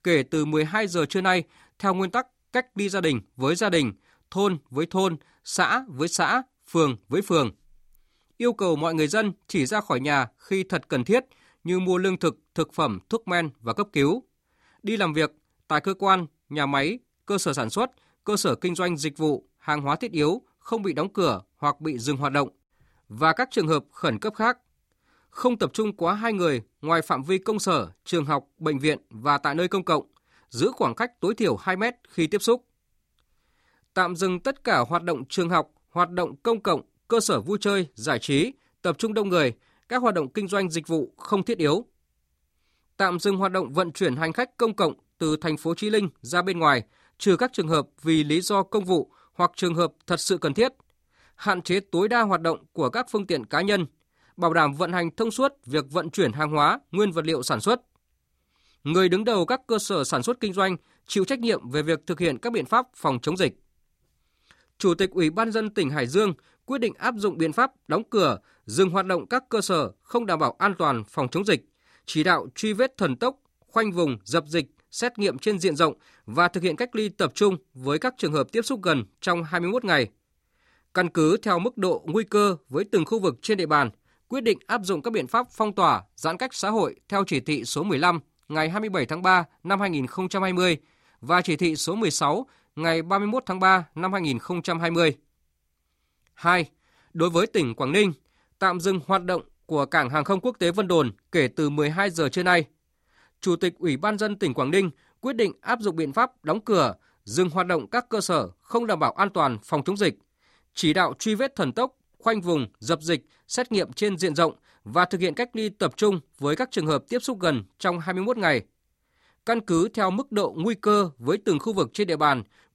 kể từ 12 giờ trưa nay theo nguyên tắc cách đi gia đình với gia đình, thôn với thôn, xã với xã, phường với phường. Yêu cầu mọi người dân chỉ ra khỏi nhà khi thật cần thiết như mua lương thực, thực phẩm, thuốc men và cấp cứu đi làm việc tại cơ quan, nhà máy, cơ sở sản xuất, cơ sở kinh doanh dịch vụ, hàng hóa thiết yếu không bị đóng cửa hoặc bị dừng hoạt động và các trường hợp khẩn cấp khác. Không tập trung quá 2 người ngoài phạm vi công sở, trường học, bệnh viện và tại nơi công cộng, giữ khoảng cách tối thiểu 2 mét khi tiếp xúc. Tạm dừng tất cả hoạt động trường học, hoạt động công cộng, cơ sở vui chơi, giải trí, tập trung đông người, các hoạt động kinh doanh dịch vụ không thiết yếu tạm dừng hoạt động vận chuyển hành khách công cộng từ thành phố Chí Linh ra bên ngoài, trừ các trường hợp vì lý do công vụ hoặc trường hợp thật sự cần thiết, hạn chế tối đa hoạt động của các phương tiện cá nhân, bảo đảm vận hành thông suốt việc vận chuyển hàng hóa, nguyên vật liệu sản xuất. Người đứng đầu các cơ sở sản xuất kinh doanh chịu trách nhiệm về việc thực hiện các biện pháp phòng chống dịch. Chủ tịch Ủy ban dân tỉnh Hải Dương quyết định áp dụng biện pháp đóng cửa, dừng hoạt động các cơ sở không đảm bảo an toàn phòng chống dịch chỉ đạo truy vết thần tốc, khoanh vùng dập dịch, xét nghiệm trên diện rộng và thực hiện cách ly tập trung với các trường hợp tiếp xúc gần trong 21 ngày. Căn cứ theo mức độ nguy cơ với từng khu vực trên địa bàn, quyết định áp dụng các biện pháp phong tỏa, giãn cách xã hội theo chỉ thị số 15 ngày 27 tháng 3 năm 2020 và chỉ thị số 16 ngày 31 tháng 3 năm 2020. 2. Đối với tỉnh Quảng Ninh, tạm dừng hoạt động của cảng hàng không quốc tế Vân Đồn kể từ 12 giờ trưa nay. Chủ tịch Ủy ban dân tỉnh Quảng Ninh quyết định áp dụng biện pháp đóng cửa, dừng hoạt động các cơ sở không đảm bảo an toàn phòng chống dịch, chỉ đạo truy vết thần tốc, khoanh vùng, dập dịch, xét nghiệm trên diện rộng và thực hiện cách ly tập trung với các trường hợp tiếp xúc gần trong 21 ngày. Căn cứ theo mức độ nguy cơ với từng khu vực trên địa bàn,